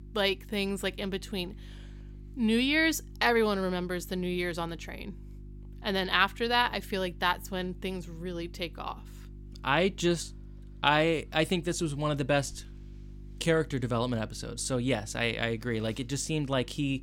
like things like in between new year's everyone remembers the new year's on the train and then after that i feel like that's when things really take off i just i i think this was one of the best character development episodes so yes i i agree like it just seemed like he